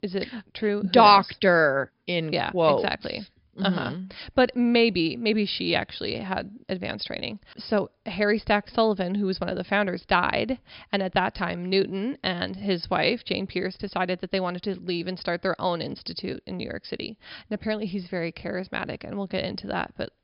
is it true? Who doctor knows? in yeah quotes. Exactly. Mm-hmm. Uh huh. But maybe, maybe she actually had advanced training. So Harry Stack Sullivan, who was one of the founders, died, and at that time Newton and his wife Jane Pierce decided that they wanted to leave and start their own institute in New York City. And apparently he's very charismatic, and we'll get into that. But